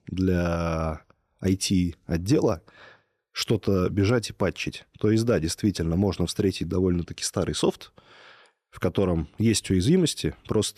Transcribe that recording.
для IT-отдела что-то бежать и патчить, то есть да, действительно, можно встретить довольно-таки старый софт, в котором есть уязвимости,